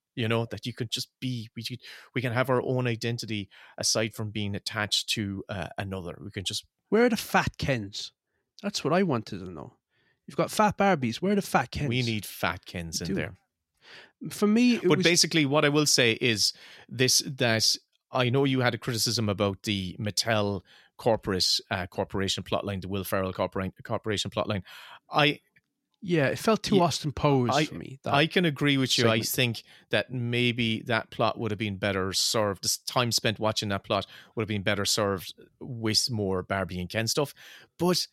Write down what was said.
you know, that you could just be, we, could, we can have our own identity aside from being attached to uh, another. We can just. Where are the fat Kens? That's what I wanted to know. You've got fat Barbies, where are the fat Kens? We need fat Kens you in do. there. For me, it But was... basically, what I will say is this that I know you had a criticism about the Mattel. Corporate, uh corporation plotline, the Will Ferrell corpora- corporation plotline. I, yeah, it felt too yeah, Austin posed I, for me. I can agree with segment. you. I think that maybe that plot would have been better served. The time spent watching that plot would have been better served with more Barbie and Ken stuff. But